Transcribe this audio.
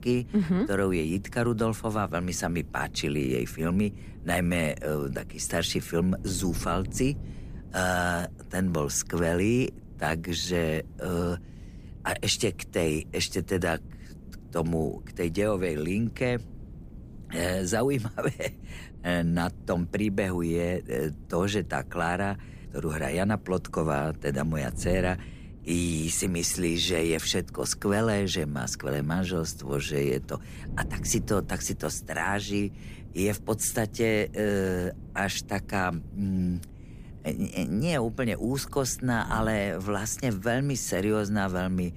mm-hmm. ktorou je Jitka Rudolfová. Veľmi sa mi páčili jej filmy. Najmä e, taký starší film Zúfalci. E, ten bol skvelý. Takže, e, a ešte k tej, ešte teda k tomu, k tej deovej linke. E, zaujímavé e, na tom príbehu je e, to, že tá Klára ktorú hrá Jana Plotková, teda moja céra, I si myslí, že je všetko skvelé, že má skvelé manželstvo, že je to... A tak si to, tak si to stráži, je v podstate e, až taká... Mm, nie, nie úplne úzkostná, ale vlastne veľmi seriózna, veľmi,